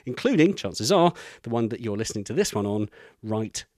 including, chances are, the one that you're listening to this one on right